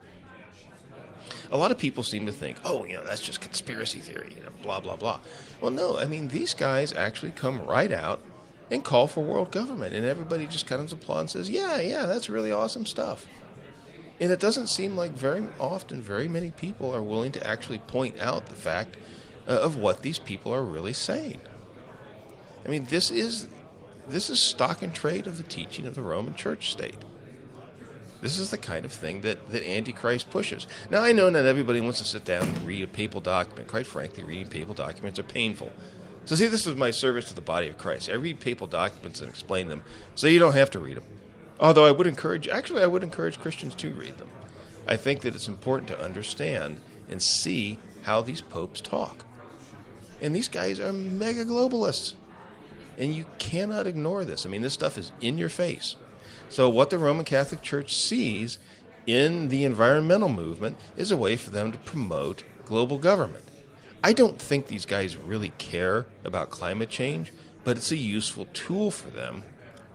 a lot of people seem to think, oh, you know, that's just conspiracy theory, you know, blah blah blah. Well, no, I mean, these guys actually come right out and call for world government and everybody just kind of applauds and says, "Yeah, yeah, that's really awesome stuff." And it doesn't seem like very often very many people are willing to actually point out the fact of what these people are really saying. I mean, this is this is stock and trade of the teaching of the Roman Church state. This is the kind of thing that, that Antichrist pushes. Now, I know not everybody wants to sit down and read a papal document. Quite frankly, reading papal documents are painful. So, see, this is my service to the body of Christ. I read papal documents and explain them so you don't have to read them. Although I would encourage, actually, I would encourage Christians to read them. I think that it's important to understand and see how these popes talk. And these guys are mega globalists. And you cannot ignore this. I mean, this stuff is in your face. So what the Roman Catholic Church sees in the environmental movement is a way for them to promote global government. I don't think these guys really care about climate change, but it's a useful tool for them